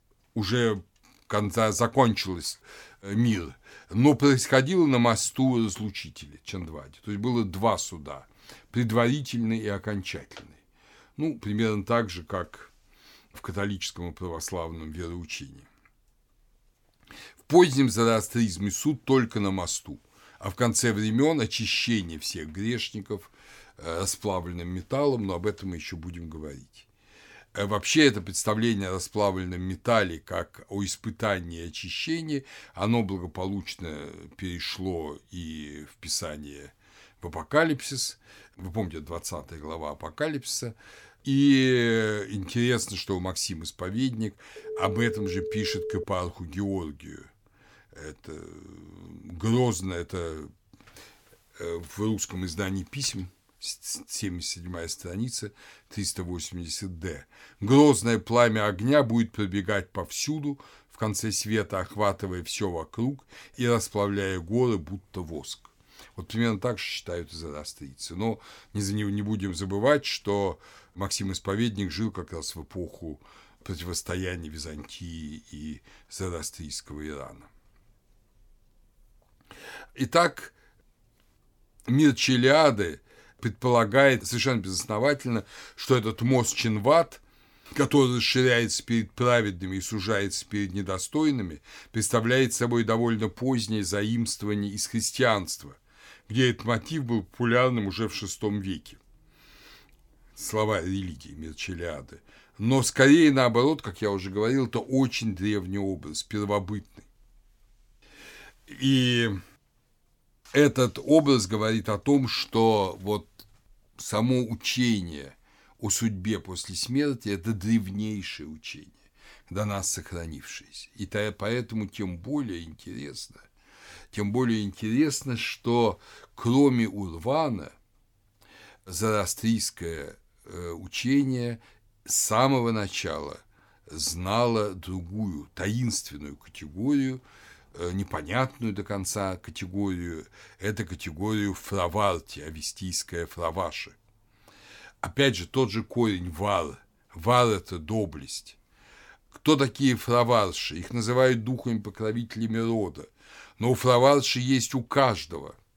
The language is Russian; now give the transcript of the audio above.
уже когда закончилась мир но происходило на мосту разлучителя Чандвади. То есть было два суда, предварительный и окончательный. Ну, примерно так же, как в католическом и православном вероучении. В позднем зороастризме суд только на мосту, а в конце времен очищение всех грешников расплавленным металлом, но об этом мы еще будем говорить вообще это представление о расплавленном металле как о испытании очищения, оно благополучно перешло и в писание в Апокалипсис. Вы помните, 20 глава Апокалипсиса. И интересно, что Максим Исповедник об этом же пишет к эпарху Георгию. Это грозно, это в русском издании письма. 77-я страница 380 д. Грозное пламя огня будет пробегать повсюду. В конце света охватывая все вокруг и расплавляя горы, будто воск. Вот примерно так же считают изорострийцы. Но не будем забывать, что Максим Исповедник жил как раз в эпоху противостояния Византии и зарастрийского Ирана. Итак, мир Челиады. Предполагает совершенно безосновательно, что этот мост Чинвад, который расширяется перед праведными и сужается перед недостойными, представляет собой довольно позднее заимствование из христианства, где этот мотив был популярным уже в VI веке. Слова религии Мерчелиады. Но скорее, наоборот, как я уже говорил, это очень древний образ, первобытный. И этот образ говорит о том, что вот само учение о судьбе после смерти – это древнейшее учение, до нас сохранившееся. И поэтому тем более интересно, тем более интересно, что кроме Урвана, зороастрийское учение с самого начала знало другую таинственную категорию Непонятную до конца категорию, это категорию фроварти, авестийская фроваши. Опять же, тот же корень, вар. Вар это доблесть. Кто такие фроварши? Их называют духами-покровителями рода. Но у фроварши есть у каждого.